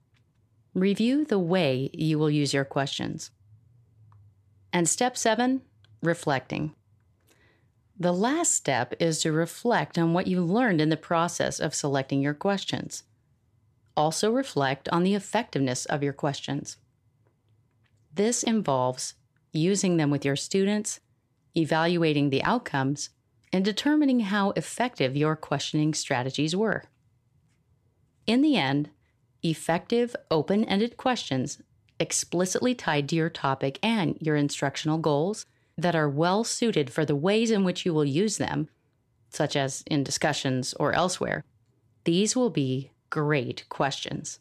Review the way you will use your questions. And step seven reflecting. The last step is to reflect on what you learned in the process of selecting your questions. Also, reflect on the effectiveness of your questions. This involves using them with your students, evaluating the outcomes, and determining how effective your questioning strategies were. In the end, effective, open ended questions explicitly tied to your topic and your instructional goals that are well suited for the ways in which you will use them, such as in discussions or elsewhere, these will be. Great questions.